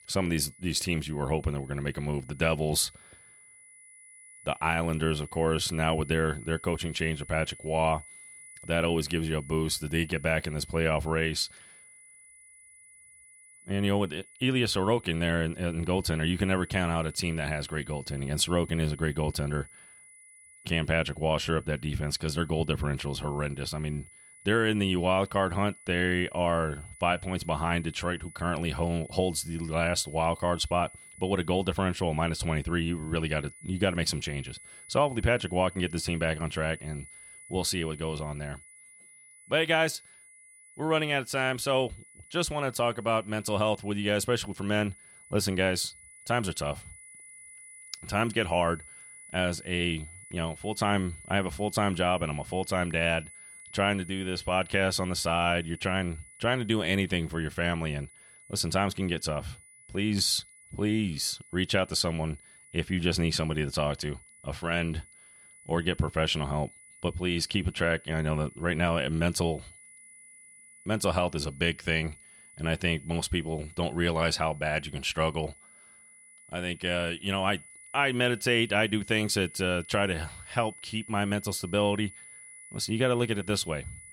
some of these these teams. You were hoping that were going to make a move. The Devils, the Islanders, of course, now with their their coaching change of Patrick Waugh, that always gives you a boost. that they get back in this playoff race? And you know with Elias Sorokin there and, and goaltender, you can never count out a team that has great goaltending, and Sorokin is a great goaltender. Can Patrick Washer sure up that defense because their goal differential is horrendous. I mean, they're in the wildcard hunt. They are five points behind Detroit, who currently ho- holds the last wildcard spot. But with a goal differential a minus twenty three, you really got to you got to make some changes. So hopefully Patrick Walker can get this team back on track, and we'll see what goes on there. But hey, guys, we're running out of time, so. Just want to talk about mental health with you guys, especially for men. Listen, guys, times are tough. Times get hard as a, you know, full time I have a full time job and I'm a full time dad trying to do this podcast on the side. You're trying trying to do anything for your family. And listen, times can get tough. Please, please reach out to someone if you just need somebody to talk to, a friend, or get professional help. But please keep a track. I know that right now a mental Mental health is a big thing, and I think most people don't realize how bad you can struggle. I think uh, you know, I I meditate, I do things that uh, try to help keep my mental stability. Listen, you got to look at it this way.